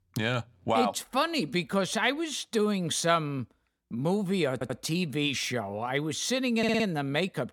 yeah, wow. It's funny because I was doing some movie or TV show. I was sitting in the makeup